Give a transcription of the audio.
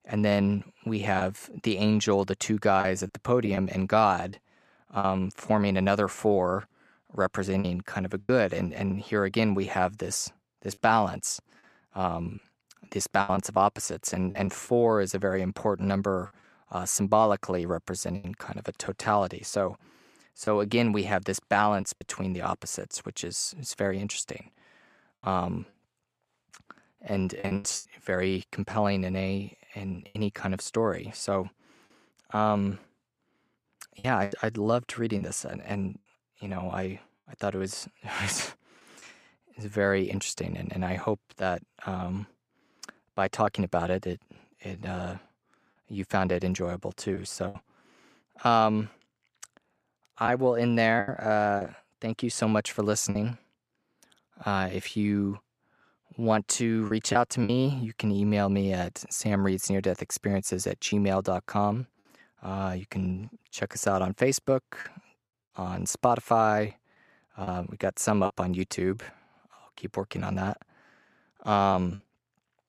and then we have the angel, the two guys at the podium, and God um, forming another four representing kind of a good. and And here again, we have this this balance, um, this balance of opposites and, and four is a very important number, uh, symbolically representing kind of a totality. So So again, we have this balance between the opposites, which is, is very interesting um and and very compelling in a, in any kind of story, so um yeah i I'd, I'd loved reading this and, and you know i I thought it was it's it very interesting and, and I hope that um by talking about it it it uh, you found it enjoyable too so um I will end there uh, thank you so much for listening. Uh, if you want to reach out to me you can email me at samreedsneardeathexperiences at gmail.com uh, you can check us out on facebook on spotify uh, we got some up on youtube i'll keep working on that um,